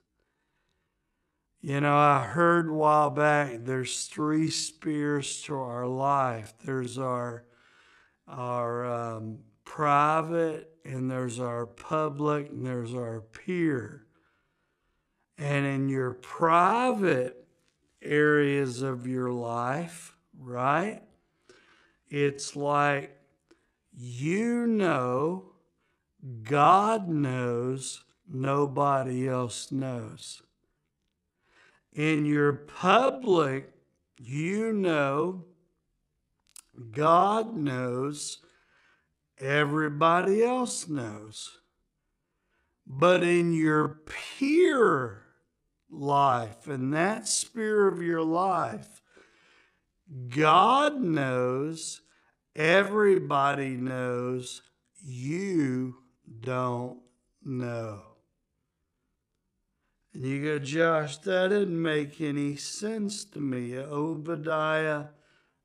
You know, I heard a while back there's three spheres to our life there's our, our um, private, and there's our public, and there's our peer. And in your private areas of your life, right? It's like you know, God knows, nobody else knows. In your public, you know, God knows, everybody else knows. But in your peer life, in that sphere of your life, God knows, everybody knows, you don't know. And you go, Josh, that didn't make any sense to me. Obadiah